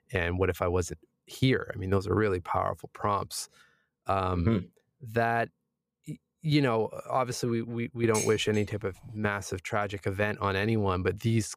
And what if I wasn't here? I mean, those are really powerful prompts um, mm. that, you know, obviously we, we, we don't wish any type of massive tragic event on anyone, but these